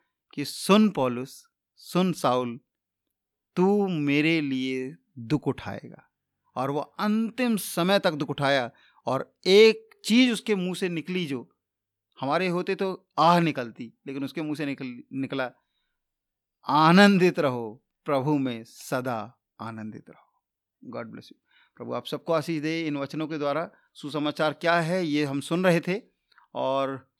कि सुन पॉलुस सुन साउल तू मेरे लिए दुख उठाएगा और वह अंतिम समय तक दुख उठाया और एक चीज उसके मुँह से निकली जो हमारे होते तो आह निकलती लेकिन उसके मुंह से निकल निकला आनंदित रहो प्रभु में सदा आनंदित रहो गॉड ब्लेस यू प्रभु आप सबको आशीष दे इन वचनों के द्वारा सुसमाचार क्या है ये हम सुन रहे थे और